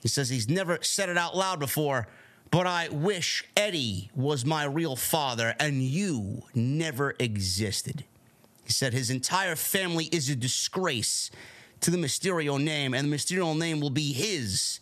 He says he's never said it out loud before, but I wish Eddie was my real father and you never existed. He said his entire family is a disgrace to the Mysterio name, and the Mysterio name will be his